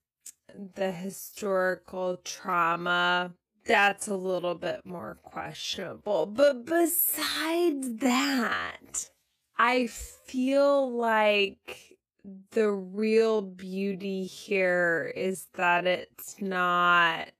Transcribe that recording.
the historical trauma, that's a little bit more questionable. But besides that, I feel like the real beauty here is that it's not